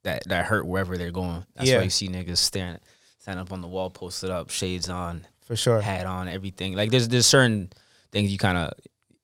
that hurt wherever they're going. That's yeah. why you see niggas staring. at Stand up on the wall, posted up, shades on. For sure. Hat on, everything. Like, there's, there's certain things you kind of,